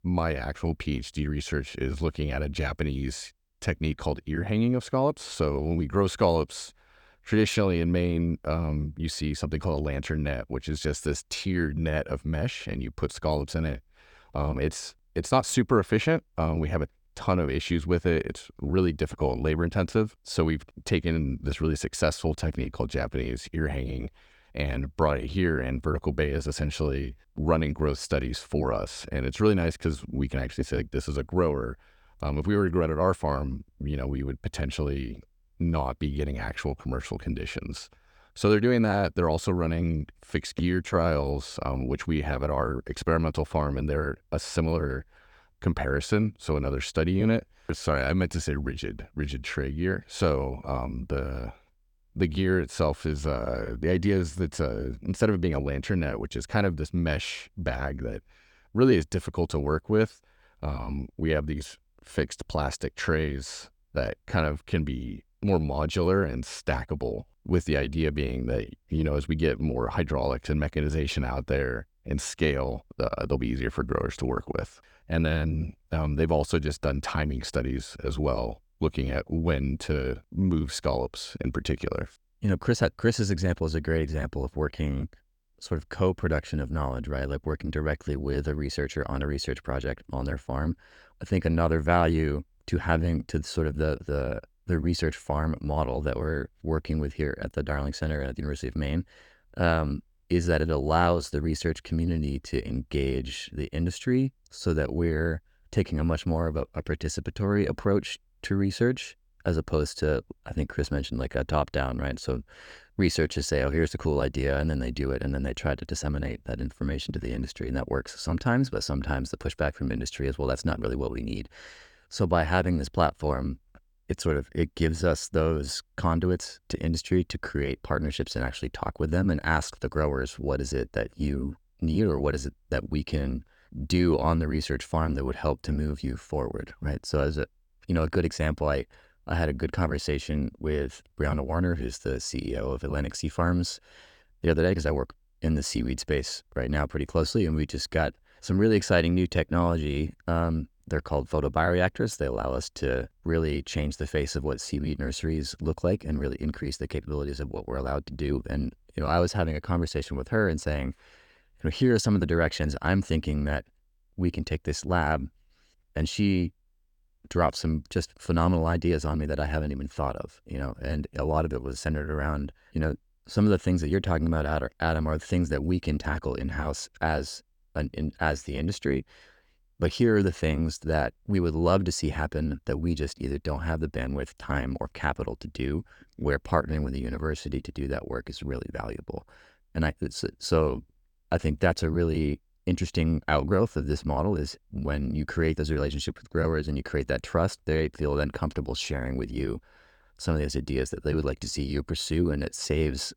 my actual PhD research is looking at a Japanese technique called ear hanging of scallops. So, when we grow scallops traditionally in Maine, um, you see something called a lantern net, which is just this tiered net of mesh, and you put scallops in it. Um, it's it's not super efficient. Um, we have a ton of issues with it. It's really difficult and labor intensive. So we've taken this really successful technique called Japanese ear hanging and brought it here. And Vertical Bay is essentially running growth studies for us. And it's really nice because we can actually say, like, this is a grower. Um, if we were to grow it at our farm, you know, we would potentially not be getting actual commercial conditions. So they're doing that. They're also running fixed gear trials, um, which we have at our experimental farm. And they're a similar Comparison, so another study unit. Sorry, I meant to say rigid, rigid tray gear. So um, the the gear itself is uh, the idea is that instead of it being a lantern net, which is kind of this mesh bag that really is difficult to work with, um, we have these fixed plastic trays that kind of can be more modular and stackable. With the idea being that you know, as we get more hydraulics and mechanization out there. And scale, uh, they'll be easier for growers to work with. And then um, they've also just done timing studies as well, looking at when to move scallops in particular. You know, Chris. Had, Chris's example is a great example of working, sort of co-production of knowledge, right? Like working directly with a researcher on a research project on their farm. I think another value to having to sort of the the the research farm model that we're working with here at the Darling Center at the University of Maine. Um, is that it allows the research community to engage the industry so that we're taking a much more of a participatory approach to research as opposed to I think Chris mentioned like a top down, right? So researchers say, Oh, here's a cool idea and then they do it and then they try to disseminate that information to the industry. And that works sometimes, but sometimes the pushback from industry is, well, that's not really what we need. So by having this platform it sort of, it gives us those conduits to industry to create partnerships and actually talk with them and ask the growers, what is it that you need or what is it that we can do on the research farm that would help to move you forward, right? So as a, you know, a good example, I, I had a good conversation with Brianna Warner, who's the CEO of Atlantic Sea Farms the other day, because I work in the seaweed space right now pretty closely, and we just got some really exciting new technology, um, they're called photobioreactors. They allow us to really change the face of what seaweed nurseries look like and really increase the capabilities of what we're allowed to do. And, you know, I was having a conversation with her and saying, you know, here are some of the directions I'm thinking that we can take this lab. And she dropped some just phenomenal ideas on me that I haven't even thought of, you know, and a lot of it was centered around, you know, some of the things that you're talking about, Adam, are the things that we can tackle in-house as an, in, as the industry but here are the things that we would love to see happen that we just either don't have the bandwidth time or capital to do where partnering with the university to do that work is really valuable and i it's, so i think that's a really interesting outgrowth of this model is when you create those relationships with growers and you create that trust they feel then comfortable sharing with you some of these ideas that they would like to see you pursue and it saves